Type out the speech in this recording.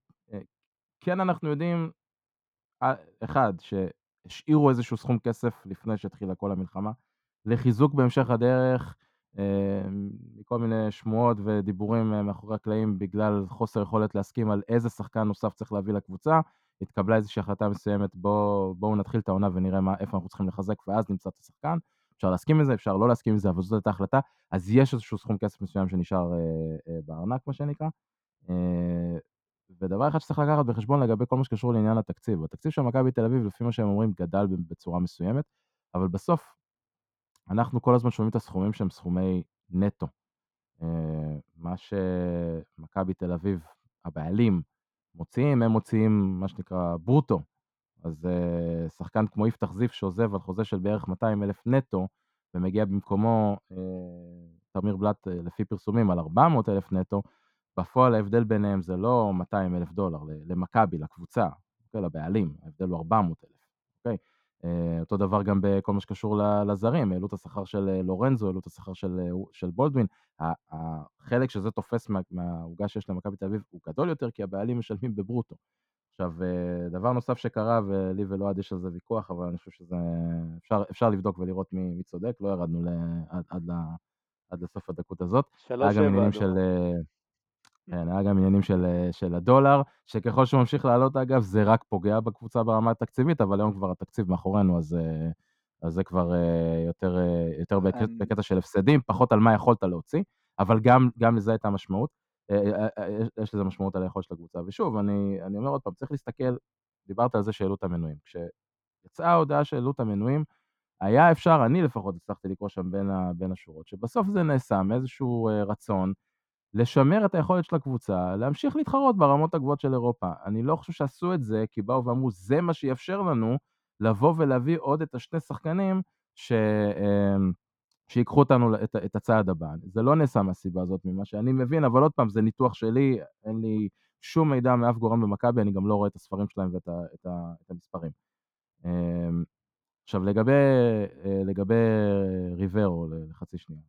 כן, אנחנו יודעים, אחד, שהשאירו איזשהו סכום כסף לפני שהתחילה כל המלחמה, לחיזוק בהמשך הדרך, מכל מיני שמועות ודיבורים מאחורי הקלעים בגלל חוסר יכולת להסכים על איזה שחקן נוסף צריך להביא לקבוצה. התקבלה איזושהי החלטה מסוימת, בואו בוא נתחיל את העונה ונראה מה, איפה אנחנו צריכים לחזק, ואז נמצא את השחקן. אפשר להסכים עם אפשר לא להסכים עם אבל זאת הייתה החלטה. אז יש איזשהו סכום כסף מסוים שנשאר אה, אה, בארנק, מה שנקרא. ודבר אה, אחד שצריך לקחת בחשבון לגבי כל מה שקשור לעניין התקציב. התקציב של מכבי תל אביב, לפי מה שהם אומרים, ג אנחנו כל הזמן שומעים את הסכומים שהם סכומי נטו. מה שמכבי תל אביב הבעלים מוציאים, הם מוציאים מה שנקרא ברוטו. אז שחקן כמו יפתח זיף שעוזב על חוזה של בערך 200 אלף נטו, ומגיע במקומו תמיר בלאט לפי פרסומים על 400 אלף נטו, בפועל ההבדל ביניהם זה לא 200 אלף דולר, למכבי, לקבוצה, לבעלים, ההבדל הוא 400 אלף, אוקיי? אותו דבר גם בכל מה שקשור לזרים, העלו את השכר של לורנזו, העלו את השכר של, של בולדווין. החלק שזה תופס מהעוגה שיש למכבי תל אביב הוא גדול יותר, כי הבעלים משלמים בברוטו. עכשיו, דבר נוסף שקרה, ולי ולועד יש על זה ויכוח, אבל אני חושב שזה... אפשר, אפשר לבדוק ולראות מי צודק, לא ירדנו עד, עד לסוף הדקות הזאת. שלוש היה גם שבע. שאלה של... כן, היה גם עניינים של הדולר, שככל שהוא ממשיך לעלות, אגב, זה רק פוגע בקבוצה ברמה התקציבית, אבל היום כבר התקציב מאחורינו, אז זה כבר יותר בקטע של הפסדים, פחות על מה יכולת להוציא, אבל גם לזה הייתה משמעות, יש לזה משמעות על היכולת של הקבוצה. ושוב, אני אומר עוד פעם, צריך להסתכל, דיברת על זה שהעלו את המנויים. כשיצאה ההודעה שהעלו את המנויים, היה אפשר, אני לפחות הצלחתי לקרוא שם בין השורות, שבסוף זה נעשה מאיזשהו רצון, לשמר את היכולת של הקבוצה, להמשיך להתחרות ברמות הגבוהות של אירופה. אני לא חושב שעשו את זה, כי באו ואמרו, זה מה שיאפשר לנו לבוא ולהביא עוד את השני שחקנים ש... שיקחו אותנו את הצעד הבא. זה לא נעשה מהסיבה הזאת, ממה שאני מבין, אבל עוד פעם, זה ניתוח שלי, אין לי שום מידע מאף גורם במכבי, אני גם לא רואה את הספרים שלהם ואת המספרים. עכשיו, לגבי, לגבי ריברו, לחצי שנייה.